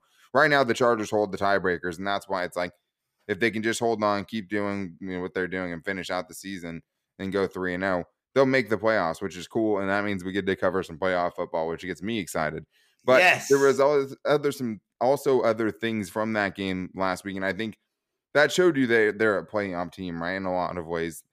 Right now, the Chargers hold the tiebreakers, and that's why it's like if they can just hold on, keep doing you know, what they're doing, and finish out the season and go three and zero, they'll make the playoffs, which is cool, and that means we get to cover some playoff football, which gets me excited. But yes. there was other some also other things from that game last week, and I think. That showed you they're, they're a playing off team, right, in a lot of ways,